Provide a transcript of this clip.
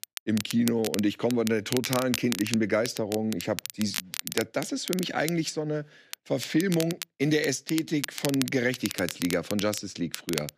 Im Kino und ich komme von der totalen kindlichen Begeisterung. Ich habe die das ist für mich eigentlich so eine Verfilmung in der Ästhetik von Gerechtigkeitsliga, von Justice League früher.